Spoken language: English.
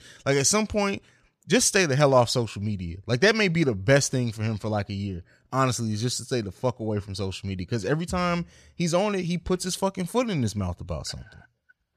Like at some point, just stay the hell off social media. Like that may be the best thing for him for like a year. Honestly, is just to stay the fuck away from social media because every time he's on it, he puts his fucking foot in his mouth about something.